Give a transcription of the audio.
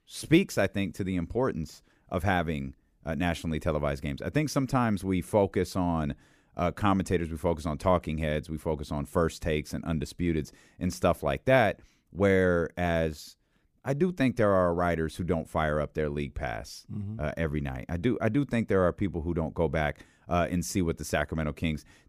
Speaks, I think, to the importance of having uh, nationally televised games. I think sometimes we focus on uh, commentators, we focus on talking heads, we focus on first takes and undisputeds and stuff like that. Whereas, I do think there are writers who don't fire up their league pass mm-hmm. uh, every night. I do, I do think there are people who don't go back uh, and see what the Sacramento Kings